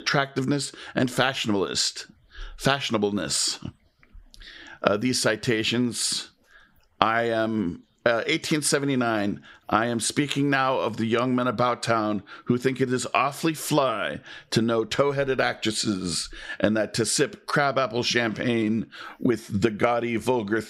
and fashionableist. fashionableness. Uh, these citations, I am uh, 1879. I am speaking now of the young men about town who think it is awfully fly to know tow-headed actresses, and that to sip crabapple champagne with the gaudy, vulgar